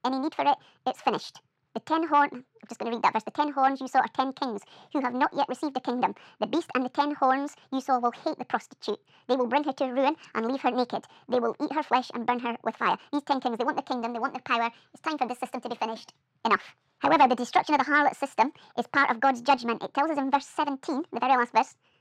any need for it. It's finished. The Ten Horn. I'm just going to read that verse. The ten horns you saw are ten kings who have not yet received a kingdom. The beast and the ten horns you saw will hate the prostitute. They will bring her to ruin and leave her naked. They will eat her flesh and burn her with fire. These ten kings, they want their kingdom, they want their power. It's time for this system to be finished. Enough. Yeah. However, the destruction of the harlot system is part of God's judgment. It tells us in verse 17, the very last verse.